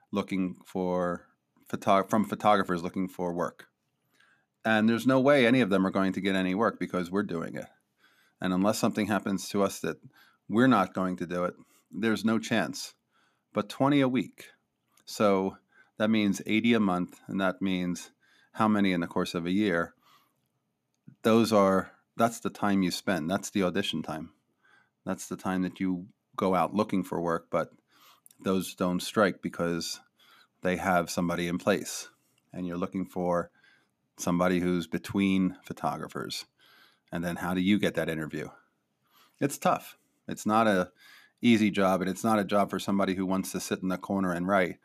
looking for from photographers looking for work, and there's no way any of them are going to get any work because we're doing it. And unless something happens to us that we're not going to do it, there's no chance. But twenty a week, so that means eighty a month, and that means how many in the course of a year? Those are that's the time you spend. That's the audition time. That's the time that you go out looking for work, but those don't strike because they have somebody in place and you're looking for somebody who's between photographers and then how do you get that interview it's tough it's not a easy job and it's not a job for somebody who wants to sit in the corner and write